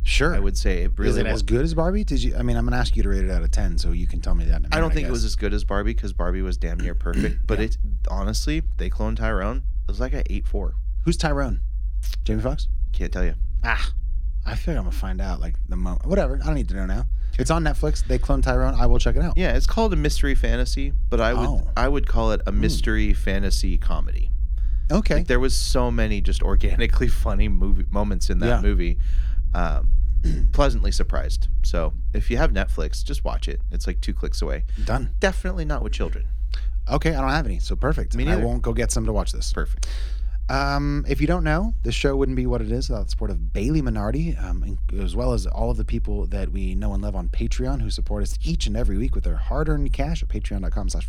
Sure. I would say it really is it wasn't. as good as Barbie? Did you I mean I'm gonna ask you to rate it out of ten so you can tell me that. In a minute, I don't think I guess. it was as good as Barbie because Barbie was damn near perfect. but yeah. it honestly, they cloned Tyrone. It was like an 8.4. four. Who's Tyrone? Jamie Foxx? Can't tell you. Ah, I feel like I'm gonna find out. Like the moment, whatever. I don't need to know now. It's on Netflix. They clone Tyrone. I will check it out. Yeah, it's called a mystery fantasy, but I oh. would I would call it a mystery mm. fantasy comedy. Okay. Like, there was so many just organically funny movie moments in that yeah. movie. Um, pleasantly surprised. So if you have Netflix, just watch it. It's like two clicks away. I'm done. Definitely not with children. Okay, I don't have any, so perfect. I won't go get some to watch this. Perfect. Um, if you don't know, this show wouldn't be what it is without the support of Bailey Minardi um, as well as all of the people that we know and love on Patreon who support us each and every week with their hard-earned cash at patreon.com slash